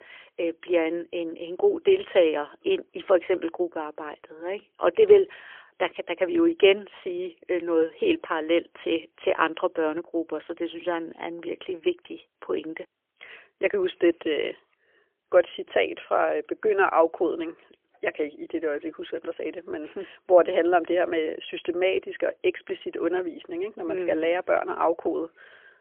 bliver en, en en god deltager ind i for eksempel gruppearbejdet, ikke? Og det vil der kan, der kan vi jo igen sige noget helt parallelt til, til andre børnegrupper. Så det, synes jeg, er en, er en virkelig vigtig pointe. Jeg kan huske et uh, godt citat fra begynderafkodning. Jeg kan ikke i dette øjeblik huske, hvem der sagde det, men hmm. hvor det handler om det her med systematisk og eksplicit undervisning, ikke? når man hmm. skal lære børn at afkode.